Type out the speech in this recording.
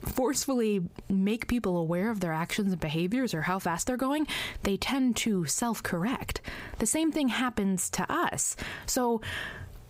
forcefully Make people aware of their actions and behaviors or how fast they're going, they tend to self correct. The same thing happens to us. So,